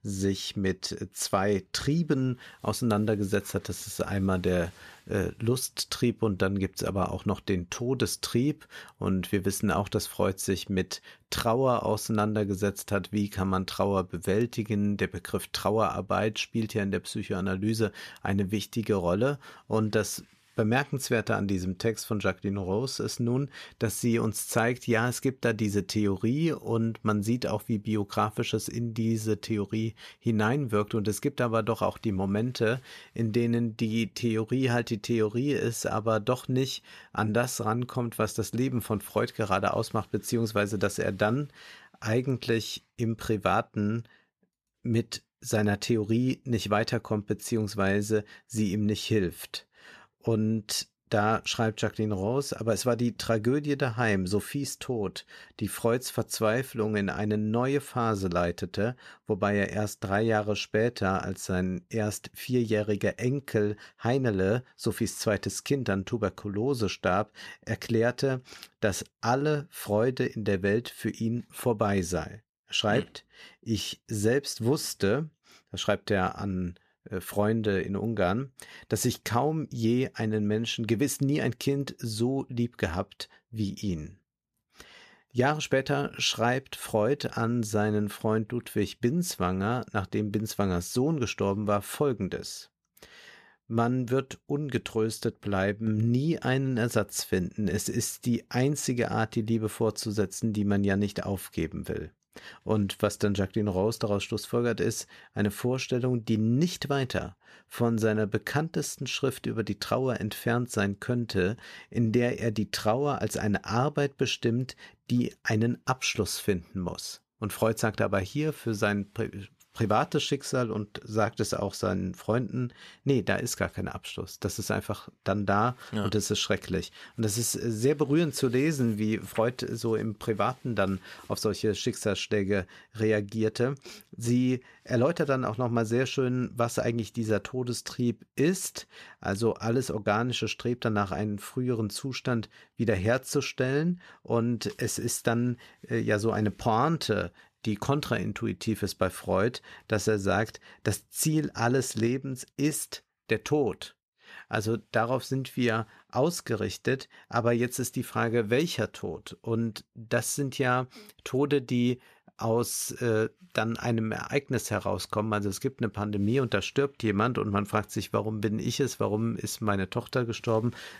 sich mit zwei Trieben auseinandergesetzt hat. Das ist einmal der Lusttrieb und dann gibt es aber auch noch den Todestrieb. Und wir wissen auch, dass Freud sich mit Trauer auseinandergesetzt hat. Wie kann man Trauer Bewältigen, der Begriff Trauerarbeit spielt ja in der Psychoanalyse eine wichtige Rolle. Und das Bemerkenswerte an diesem Text von Jacqueline Rose ist nun, dass sie uns zeigt, ja, es gibt da diese Theorie und man sieht auch, wie biografisches in diese Theorie hineinwirkt. Und es gibt aber doch auch die Momente, in denen die Theorie halt die Theorie ist, aber doch nicht an das rankommt, was das Leben von Freud gerade ausmacht, beziehungsweise dass er dann eigentlich im privaten mit seiner Theorie nicht weiterkommt beziehungsweise sie ihm nicht hilft und da schreibt Jacqueline Rose, aber es war die Tragödie daheim, Sophies Tod, die Freuds Verzweiflung in eine neue Phase leitete, wobei er erst drei Jahre später, als sein erst vierjähriger Enkel Heinele, Sophies zweites Kind an Tuberkulose starb, erklärte, dass alle Freude in der Welt für ihn vorbei sei. Er schreibt, ich selbst wusste, da schreibt er an Freunde in Ungarn, dass ich kaum je einen Menschen, gewiss nie ein Kind so lieb gehabt wie ihn. Jahre später schreibt Freud an seinen Freund Ludwig Binswanger, nachdem Binswangers Sohn gestorben war, folgendes Man wird ungetröstet bleiben, nie einen Ersatz finden, es ist die einzige Art, die Liebe vorzusetzen, die man ja nicht aufgeben will und was dann Jacqueline Ross daraus schlussfolgert ist eine Vorstellung, die nicht weiter von seiner bekanntesten Schrift über die Trauer entfernt sein könnte, in der er die Trauer als eine Arbeit bestimmt, die einen Abschluss finden muss. Und Freud sagte aber hier für sein private Schicksal und sagt es auch seinen Freunden. Nee, da ist gar kein Abschluss. Das ist einfach dann da ja. und es ist schrecklich. Und es ist sehr berührend zu lesen, wie Freud so im Privaten dann auf solche Schicksalsstege reagierte. Sie erläutert dann auch noch mal sehr schön, was eigentlich dieser Todestrieb ist. Also alles Organische strebt danach einen früheren Zustand wiederherzustellen. Und es ist dann äh, ja so eine Pointe, die kontraintuitiv ist bei Freud, dass er sagt, das Ziel alles Lebens ist der Tod. Also darauf sind wir ausgerichtet, aber jetzt ist die Frage, welcher Tod und das sind ja Tode, die aus äh, dann einem Ereignis herauskommen. Also es gibt eine Pandemie und da stirbt jemand und man fragt sich, warum bin ich es? Warum ist meine Tochter gestorben?